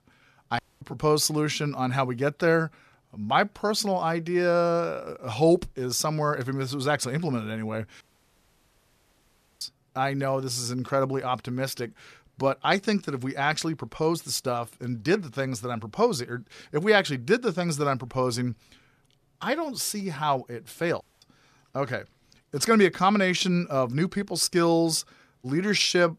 I proposed solution on how we get there. My personal idea, hope, is somewhere, if this was actually implemented anyway, years. I know this is incredibly optimistic but i think that if we actually proposed the stuff and did the things that i'm proposing or if we actually did the things that i'm proposing i don't see how it fails okay it's going to be a combination of new people skills leadership